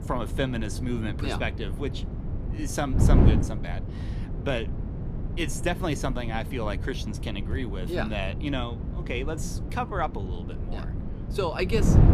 from a feminist movement perspective, yeah. which is some some good, some bad. But it's definitely something I feel like Christians can agree with, and yeah. that you know, okay, let's cover up a little bit more. Yeah. So I guess